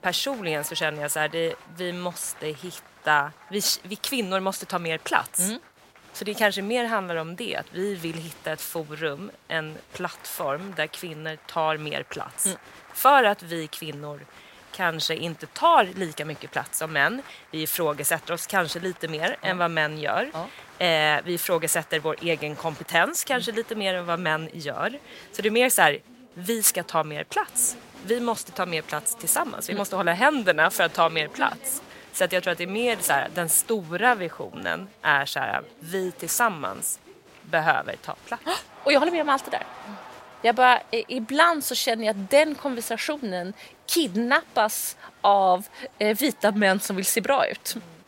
Personligen så känner jag att vi måste hitta... Vi, vi kvinnor måste ta mer plats. Mm. Så det det, kanske mer handlar om det, att Vi vill hitta ett forum, en plattform där kvinnor tar mer plats, mm. för att vi kvinnor kanske inte tar lika mycket plats som män. Vi ifrågasätter oss kanske lite mer mm. än vad män gör. Mm. Eh, vi ifrågasätter vår egen kompetens kanske mm. lite mer än vad män gör. Så Det är mer så här, vi ska ta mer plats. Vi måste ta mer plats tillsammans. Mm. Vi måste hålla händerna för att ta mer plats. Så mm. så att jag tror att det är mer är Den stora visionen är att vi tillsammans behöver ta plats. Och Jag håller med om allt det där. Jag bara, ibland så känner jag att den konversationen kidnappas av vita män som vill se bra ut.